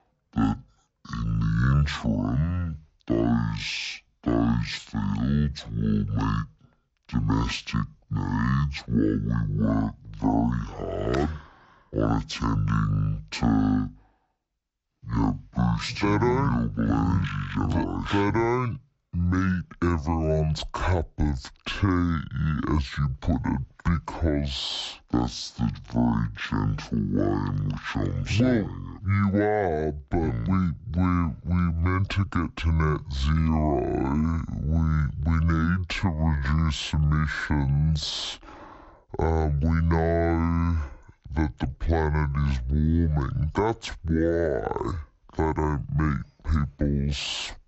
that in the interim, those those fields will meet domestic needs while we work very hard on attending to. You know, boosting renewable energy generation. They don't meet everyone's cup of tea, as you put it, because. That's the very gentle way in which I'm well, saying it. You are, but mm. we, we're, we're meant to get to net zero. We, we need to reduce emissions. Uh, we know that the planet is warming. That's why they don't meet people's